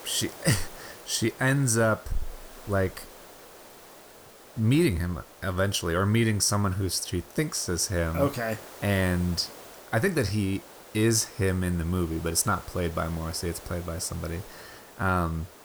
she she ends up like. Meeting him eventually or meeting someone who she thinks is him. Okay. And I think that he is him in the movie, but it's not played by Morrissey. It's played by somebody. Um